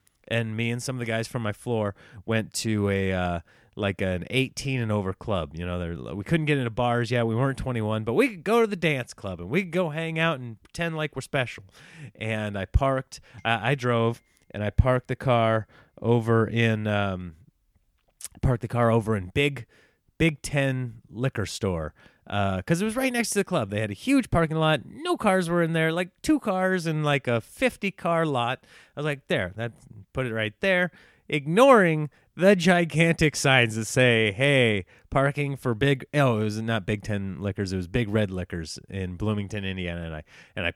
and me and some of the guys from my floor went to a, uh, like an eighteen and over club, you know. We couldn't get into bars yet; we weren't twenty one. But we could go to the dance club and we could go hang out and pretend like we're special. And I parked. Uh, I drove and I parked the car over in, um, parked the car over in big, big ten liquor store because uh, it was right next to the club. They had a huge parking lot. No cars were in there. Like two cars in like a fifty car lot. I was like, there. That put it right there, ignoring. The gigantic signs that say "Hey, parking for big oh," it was not Big Ten liquors; it was Big Red liquors in Bloomington, Indiana, and I and I